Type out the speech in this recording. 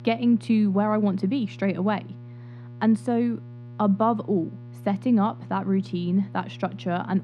getting to where I want to be straight away. And so, above all, setting up that routine, that structure, and